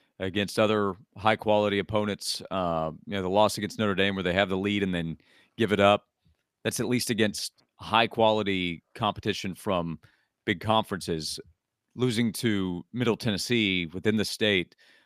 against other high quality opponents. Uh, you know, the loss against Notre Dame where they have the lead and then give it up. That's at least against high quality competition from big conferences. Losing to Middle Tennessee within the state